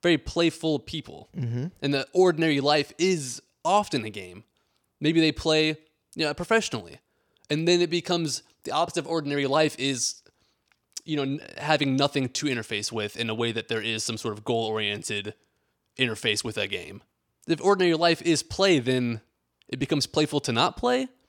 Very playful people. Mm-hmm. And the ordinary life is often a game. Maybe they play you know, professionally and then it becomes. The opposite of ordinary life is, you know, n- having nothing to interface with in a way that there is some sort of goal-oriented interface with a game. If ordinary life is play, then it becomes playful to not play?